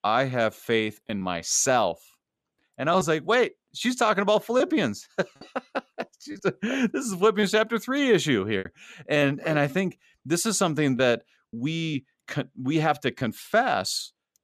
i have faith in myself and i was like wait she's talking about philippians Jesus. this is philippians chapter 3 issue here and, and i think this is something that we, co- we have to confess